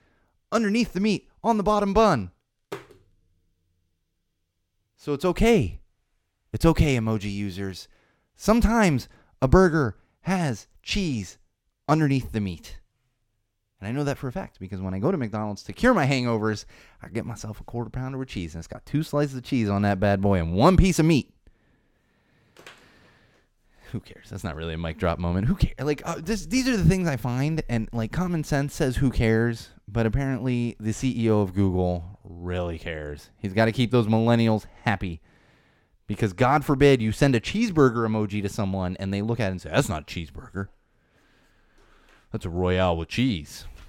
underneath the meat on the bottom bun. So it's okay. It's okay emoji users. Sometimes a burger has cheese underneath the meat. And I know that for a fact because when I go to McDonald's to cure my hangovers, I get myself a quarter pounder with cheese and it's got two slices of cheese on that bad boy and one piece of meat who cares that's not really a mic drop moment who cares like uh, this, these are the things i find and like common sense says who cares but apparently the ceo of google really cares he's got to keep those millennials happy because god forbid you send a cheeseburger emoji to someone and they look at it and say that's not a cheeseburger that's a royale with cheese